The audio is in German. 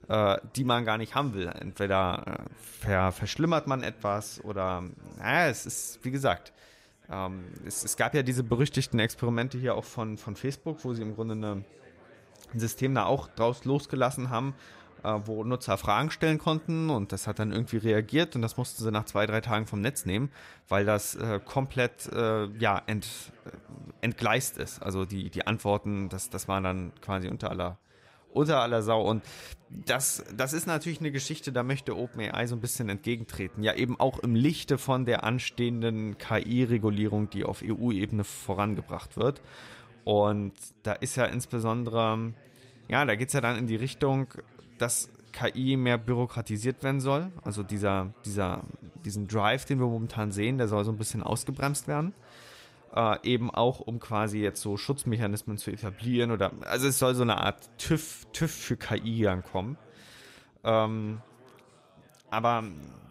äh, die man gar nicht haben will, entweder äh, ver- verschlimmert man etwas oder äh, es ist wie gesagt, ähm, es, es gab ja diese berüchtigten Experimente hier auch von von Facebook, wo sie im Grunde eine, ein System da auch draus losgelassen haben wo Nutzer Fragen stellen konnten und das hat dann irgendwie reagiert und das mussten sie nach zwei, drei Tagen vom Netz nehmen, weil das äh, komplett, äh, ja, ent, entgleist ist. Also die, die Antworten, das, das war dann quasi unter aller, unter aller Sau. Und das, das ist natürlich eine Geschichte, da möchte OpenAI so ein bisschen entgegentreten. Ja, eben auch im Lichte von der anstehenden KI-Regulierung, die auf EU-Ebene vorangebracht wird. Und da ist ja insbesondere, ja, da geht es ja dann in die Richtung, dass KI mehr bürokratisiert werden soll. Also dieser, dieser, diesen Drive, den wir momentan sehen, der soll so ein bisschen ausgebremst werden. Äh, eben auch, um quasi jetzt so Schutzmechanismen zu etablieren oder also es soll so eine Art TÜV, TÜV für KI dann kommen. Ähm aber